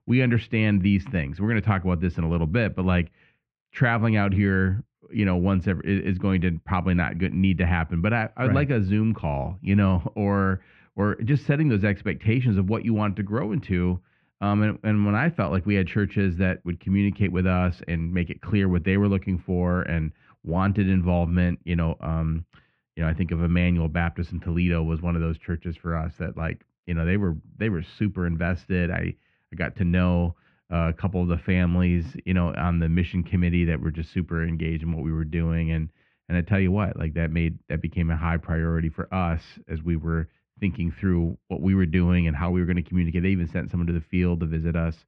we understand these things. We're going to talk about this in a little bit, but like traveling out here, you know, once every, is going to probably not need to happen, but I, I would right. like a zoom call, you know, or, or just setting those expectations of what you want to grow into. Um, and, and when I felt like we had churches that would communicate with us and make it clear what they were looking for and wanted involvement, you know, um, you know, I think of Emmanuel Baptist in Toledo was one of those churches for us that like, you know, they were, they were super invested. I, I got to know, uh, a couple of the families you know on the mission committee that were just super engaged in what we were doing and and i tell you what like that made that became a high priority for us as we were thinking through what we were doing and how we were going to communicate they even sent someone to the field to visit us